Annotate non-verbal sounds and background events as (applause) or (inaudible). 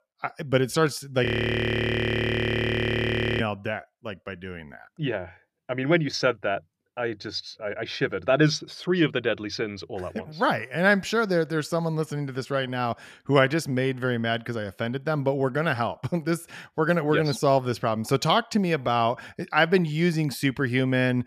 but it starts like email debt like by doing that yeah i mean when you said that i just I, I shivered that is three of the deadly sins all at once right and i'm sure there, there's someone listening to this right now who i just made very mad because i offended them but we're gonna help (laughs) this we're gonna we're yes. gonna solve this problem so talk to me about i've been using superhuman